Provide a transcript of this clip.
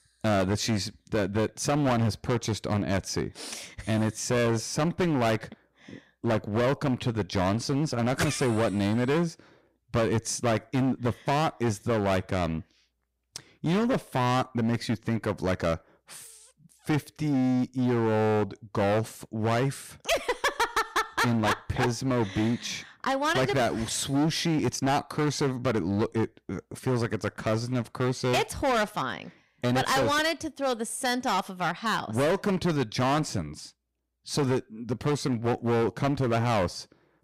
that she's that, that someone has purchased on etsy and it says something like like welcome to the johnsons i'm not gonna say what name it is but it's like in the font is the like um you know the font that makes you think of like a 50 year old golf wife in like pismo beach I wanted like to that p- swooshy. It's not cursive, but it lo- it feels like it's a cousin of cursive. It's horrifying. And but it says, I wanted to throw the scent off of our house. Welcome to the Johnsons. So that the person w- will come to the house.